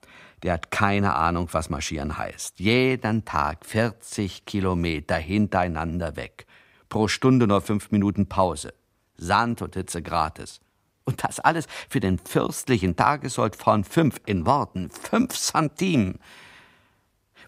Der hat keine Ahnung, was marschieren heißt. Jeden Tag 40 Kilometer hintereinander weg. Pro Stunde nur fünf Minuten Pause. Sand und Hitze gratis. Und das alles für den fürstlichen Tagessold von fünf, in Worten, fünf Centim.